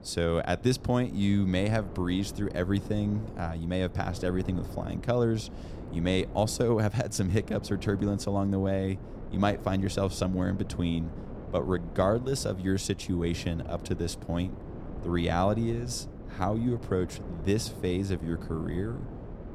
So, at this point, you may have breezed through everything. Uh, you may have passed everything with flying colors. You may also have had some hiccups or turbulence along the way. You might find yourself somewhere in between. But regardless of your situation up to this point, the reality is how you approach mm-hmm. this phase of your career